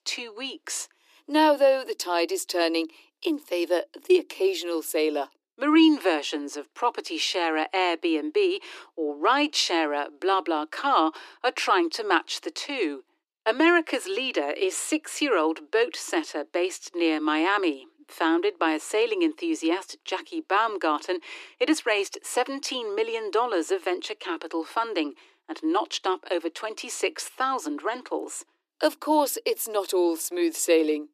two weeks. Now, though, the tide is turning in favour of the occasional sailor. Marine versions of property sharer Airbnb or ride sharer Blah Blah Car are trying to match the two. America's leader is six year old Boat Setter based near Miami. Founded by a sailing enthusiast, Jackie Baumgarten, it has raised $17 million of venture capital funding and notched up over 26,000 rentals. Of course, it's not all smooth sailing.